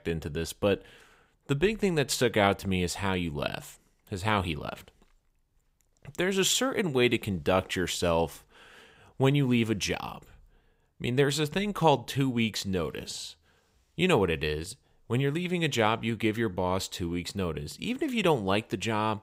into this, but the big thing that stuck out to me is how you left, is how he left. There's a certain way to conduct yourself when you leave a job. I mean, there's a thing called two weeks' notice. You know what it is. When you're leaving a job, you give your boss two weeks' notice. Even if you don't like the job,